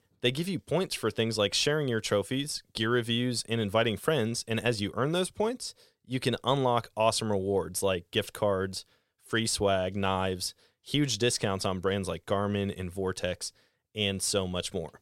they give you points for things like sharing your trophies, gear reviews, and inviting friends. And as you earn those points, you can unlock awesome rewards like gift cards, free swag, knives, huge discounts on brands like Garmin and Vortex, and so much more.